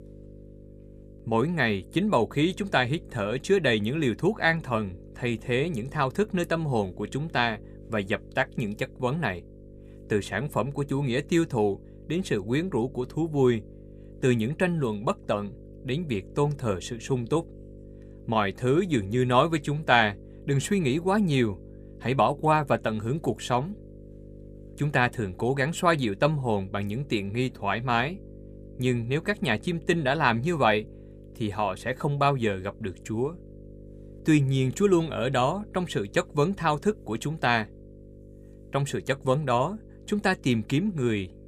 mỗi ngày chính bầu khí chúng ta hít thở chứa đầy những liều thuốc an thần thay thế những thao thức nơi tâm hồn của chúng ta và dập tắt những chất vấn này từ sản phẩm của chủ nghĩa tiêu thụ đến sự quyến rũ của thú vui từ những tranh luận bất tận đến việc tôn thờ sự sung túc mọi thứ dường như nói với chúng ta đừng suy nghĩ quá nhiều hãy bỏ qua và tận hưởng cuộc sống chúng ta thường cố gắng xoa dịu tâm hồn bằng những tiện nghi thoải mái nhưng nếu các nhà chiêm tinh đã làm như vậy thì họ sẽ không bao giờ gặp được chúa tuy nhiên chúa luôn ở đó trong sự chất vấn thao thức của chúng ta trong sự chất vấn đó chúng ta tìm kiếm người